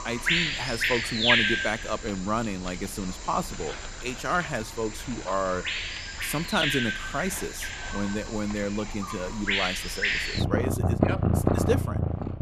it has folks who want to get back up and running like as soon as possible hr has folks who are sometimes in a crisis when, they, when they're looking to utilize the services right it's, it's, yep. it's, it's different